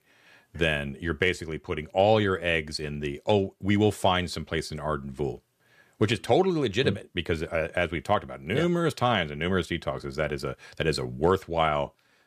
then you're basically putting all your eggs in the, oh, we will find some place in Ardenville, which is totally legitimate mm-hmm. because uh, as we've talked about numerous yeah. times and numerous detoxes, that is a, that is a worthwhile,